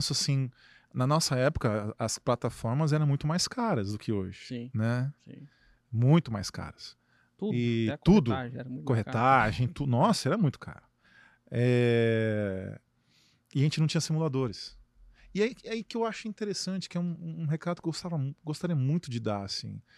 assim: na nossa época as plataformas eram muito mais caras do que hoje, Sim. né? Sim. Muito mais caras. Tudo, e até a corretagem, tudo, era muito corretagem, cara. tudo, nossa, era muito caro. É... E a gente não tinha simuladores. E aí, aí, que eu acho interessante, que é um, um recado que eu gostava, gostaria muito de dar. assim.